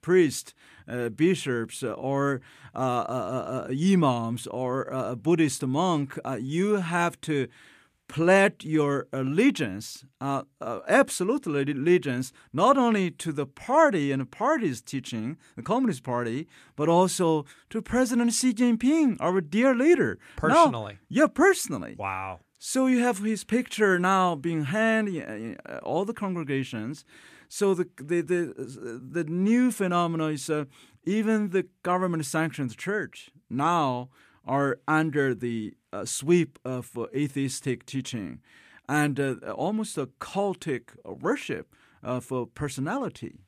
priests, uh, bishops, or uh, uh, uh, imams, or a uh, Buddhist monk, uh, you have to pled your allegiance, uh, uh, absolutely allegiance, not only to the party and the party's teaching, the Communist Party, but also to President Xi Jinping, our dear leader. Personally? Now, yeah, personally. Wow. So you have his picture now being handed in all the congregations. So the the, the, the new phenomenon is uh, even the government sanctioned the church now Are under the sweep of atheistic teaching, and almost a cultic worship of personality.